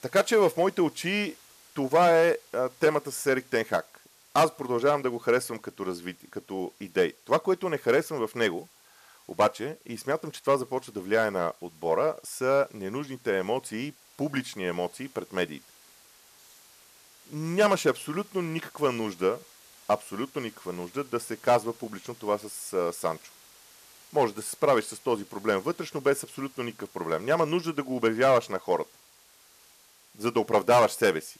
Така че в моите очи това е а, темата с Ерик Тенхак. Аз продължавам да го харесвам като, като идей. Това, което не харесвам в него, обаче, и смятам, че това започва да влияе на отбора, са ненужните емоции, публични емоции пред медиите. Нямаше абсолютно никаква нужда, абсолютно никаква нужда, да се казва публично това с Санчо. Може да се справиш с този проблем вътрешно, без абсолютно никакъв проблем. Няма нужда да го обявяваш на хората. За да оправдаваш себе си.